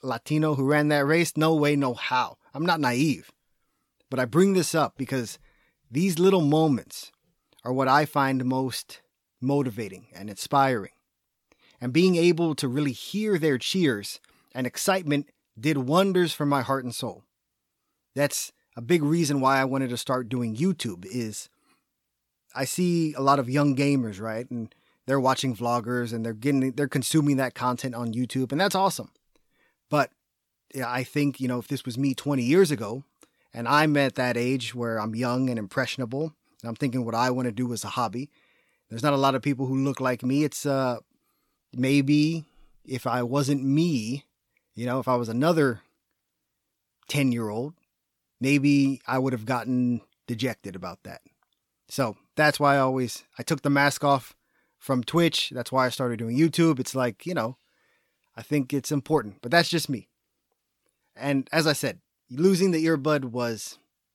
Latino who ran that race? No way, no how. I'm not naive, but I bring this up because these little moments are what i find most motivating and inspiring and being able to really hear their cheers and excitement did wonders for my heart and soul that's a big reason why i wanted to start doing youtube is i see a lot of young gamers right and they're watching vloggers and they're, getting, they're consuming that content on youtube and that's awesome but i think you know if this was me 20 years ago and i'm at that age where i'm young and impressionable I'm thinking what I want to do as a hobby. There's not a lot of people who look like me. It's uh maybe if I wasn't me, you know, if I was another 10-year-old, maybe I would have gotten dejected about that. So, that's why I always I took the mask off from Twitch. That's why I started doing YouTube. It's like, you know, I think it's important, but that's just me. And as I said, losing the earbud was